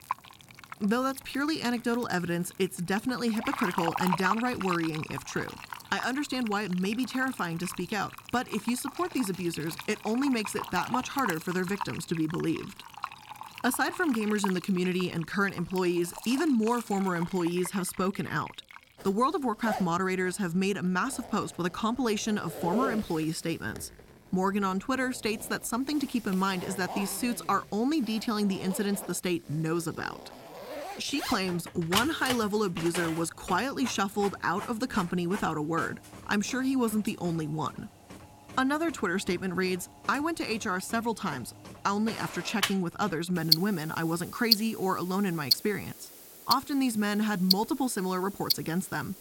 Though that's purely anecdotal evidence, it's definitely hypocritical and downright worrying if true. I understand why it may be terrifying to speak out, but if you support these abusers, it only makes it that much harder for their victims to be believed. Aside from gamers in the community and current employees, even more former employees have spoken out. The World of Warcraft moderators have made a massive post with a compilation of former employee statements. Morgan on Twitter states that something to keep in mind is that these suits are only detailing the incidents the state knows about. She claims one high level abuser was quietly shuffled out of the company without a word. I'm sure he wasn't the only one. Another Twitter statement reads I went to HR several times, only after checking with others, men and women. I wasn't crazy or alone in my experience. Often these men had multiple similar reports against them.